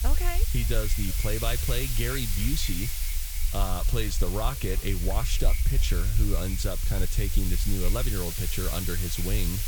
Okay, he does the play-by-play. Gary Busey uh, plays the Rocket, a washed-up pitcher who ends up kind of taking this new eleven-year-old pitcher under his wing.